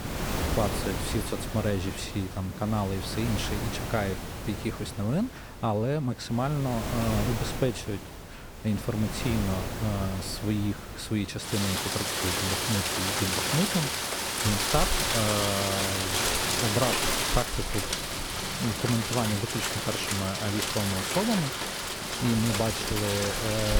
клацають всі соцмережі, всі там канали і все інше і чекають якихось новин, але максимально убезпечують інформаційно своїх, свої частини, які працюють в Бахмуті і під Бахмутом. Генштаб обрав тактику. Коментування виключно першими військовими особами, і ми бачили е,